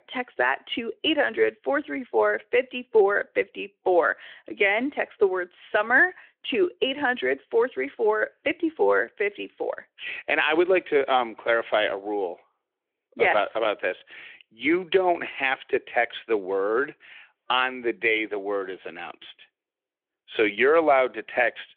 Text that to 800-434-5454. Again, text the word summer to 800-434-5454. And I would like to um, clarify a rule yes. about, about this. You don't have to text the word on the day the word is announced. So you're allowed to text